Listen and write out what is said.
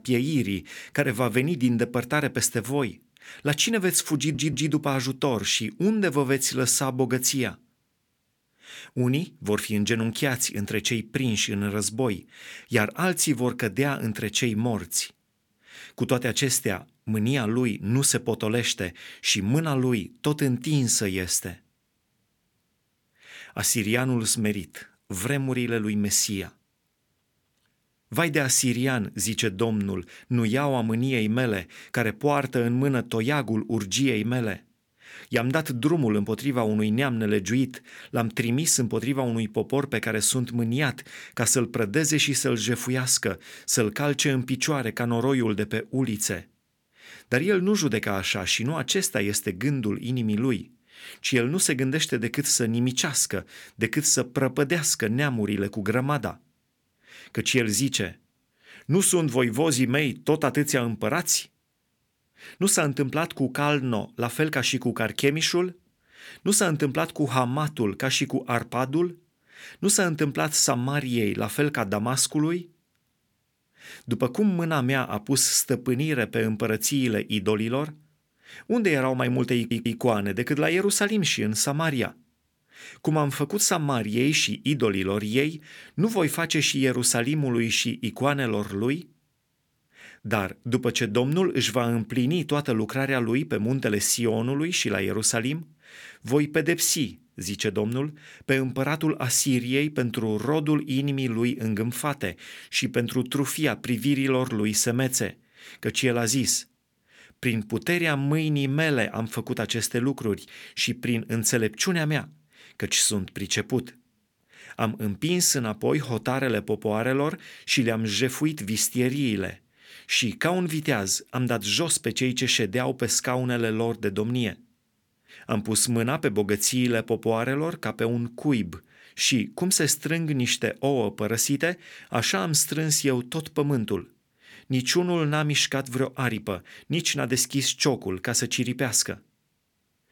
pieirii care va veni din depărtare peste voi? La cine veți fugi după ajutor și unde vă veți lăsa bogăția? Unii vor fi îngenunchiați între cei prinși în război, iar alții vor cădea între cei morți. Cu toate acestea, mânia lui nu se potolește și mâna lui tot întinsă este. Asirianul smerit, vremurile lui Mesia Vai de Asirian, zice Domnul, nu iau amâniei mele, care poartă în mână toiagul urgiei mele. I-am dat drumul împotriva unui neam nelegiuit, l-am trimis împotriva unui popor pe care sunt mâniat ca să-l prădeze și să-l jefuiască, să-l calce în picioare ca noroiul de pe ulițe. Dar el nu judeca așa și nu acesta este gândul inimii lui, ci el nu se gândește decât să nimicească, decât să prăpădească neamurile cu grămada. Căci el zice, nu sunt voivozii mei tot atâția împărați? Nu s-a întâmplat cu Calno, la fel ca și cu Carchemișul? Nu s-a întâmplat cu Hamatul, ca și cu Arpadul? Nu s-a întâmplat Samariei, la fel ca Damascului? După cum mâna mea a pus stăpânire pe împărățiile idolilor, unde erau mai multe icoane decât la Ierusalim și în Samaria. Cum am făcut Samariei și idolilor ei, nu voi face și Ierusalimului și icoanelor lui. Dar după ce Domnul își va împlini toată lucrarea lui pe Muntele Sionului și la Ierusalim, voi pedepsi, zice Domnul, pe împăratul Asiriei pentru rodul inimii lui îngâmfate și pentru trufia privirilor lui semețe, căci el a zis: Prin puterea mâinii mele am făcut aceste lucruri și prin înțelepciunea mea, căci sunt priceput, am împins înapoi hotarele popoarelor și le-am jefuit vistieriile și, ca un viteaz, am dat jos pe cei ce ședeau pe scaunele lor de domnie. Am pus mâna pe bogățiile popoarelor ca pe un cuib și, cum se strâng niște ouă părăsite, așa am strâns eu tot pământul. Niciunul n-a mișcat vreo aripă, nici n-a deschis ciocul ca să ciripească.